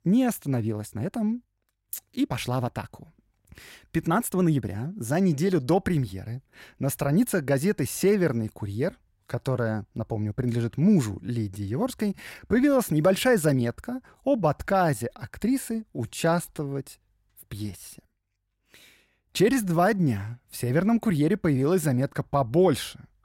не остановилась на этом и пошла в атаку. 15 ноября, за неделю до премьеры, на страницах газеты «Северный курьер», которая, напомню, принадлежит мужу Лидии Еворской, появилась небольшая заметка об отказе актрисы участвовать в пьесе. Через два дня в «Северном курьере» появилась заметка «Побольше»,